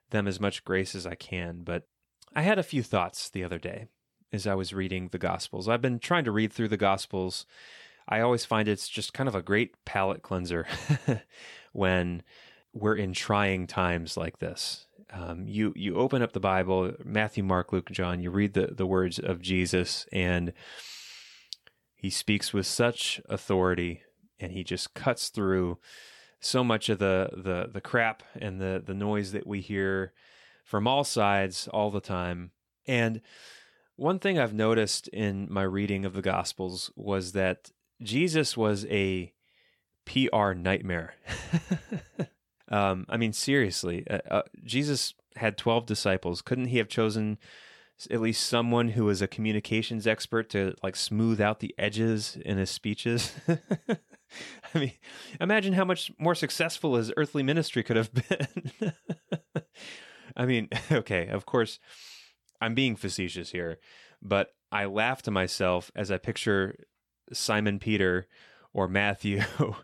them as much grace as I can. But I had a few thoughts the other day as I was reading the Gospels. I've been trying to read through the Gospels. I always find it's just kind of a great palate cleanser when we're in trying times like this. Um, you you open up the Bible, Matthew, Mark, Luke, John. You read the, the words of Jesus, and he speaks with such authority, and he just cuts through. So much of the the the crap and the the noise that we hear from all sides all the time, and one thing I've noticed in my reading of the Gospels was that Jesus was a PR nightmare. um, I mean, seriously, uh, uh, Jesus had twelve disciples. Couldn't he have chosen? At least someone who is a communications expert to like smooth out the edges in his speeches. I mean, imagine how much more successful his earthly ministry could have been. I mean, okay, of course, I'm being facetious here, but I laugh to myself as I picture Simon Peter or Matthew,